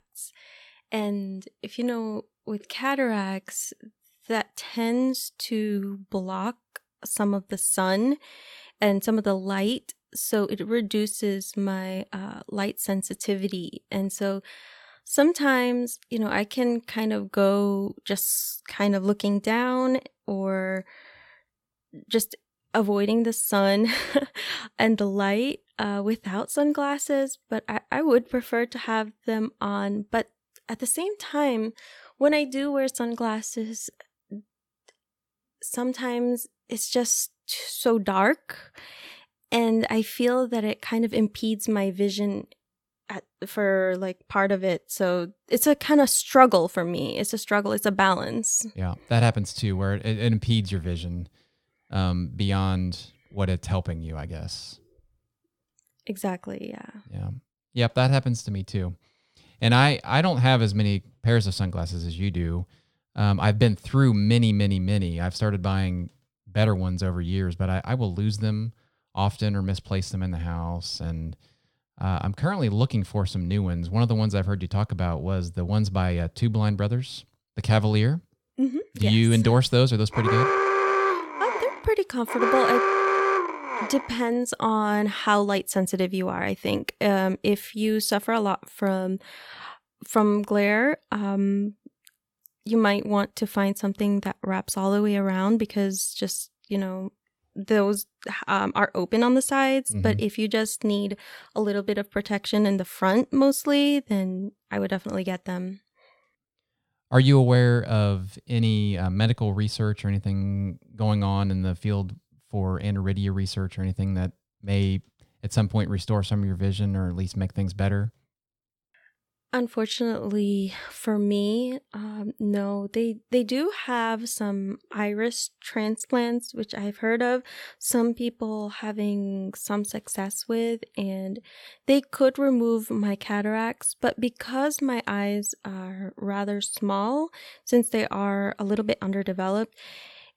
And if you know, with cataracts, That tends to block some of the sun and some of the light. So it reduces my uh, light sensitivity. And so sometimes, you know, I can kind of go just kind of looking down or just avoiding the sun and the light uh, without sunglasses. But I I would prefer to have them on. But at the same time, when I do wear sunglasses, Sometimes it's just so dark and I feel that it kind of impedes my vision at, for like part of it. So it's a kind of struggle for me. It's a struggle, it's a balance. Yeah, that happens too where it, it impedes your vision um beyond what it's helping you, I guess. Exactly, yeah. Yeah. Yep, that happens to me too. And I I don't have as many pairs of sunglasses as you do. Um, I've been through many, many, many, I've started buying better ones over years, but I, I will lose them often or misplace them in the house. And, uh, I'm currently looking for some new ones. One of the ones I've heard you talk about was the ones by uh, two blind brothers, the Cavalier. Mm-hmm. Do yes. you endorse those? Are those pretty good? Um, they're pretty comfortable. It depends on how light sensitive you are. I think, um, if you suffer a lot from, from glare, um, you might want to find something that wraps all the way around because, just you know, those um, are open on the sides. Mm-hmm. But if you just need a little bit of protection in the front mostly, then I would definitely get them. Are you aware of any uh, medical research or anything going on in the field for aniridia research or anything that may at some point restore some of your vision or at least make things better? Unfortunately, for me, um, no, they they do have some iris transplants which I've heard of, some people having some success with, and they could remove my cataracts. but because my eyes are rather small, since they are a little bit underdeveloped,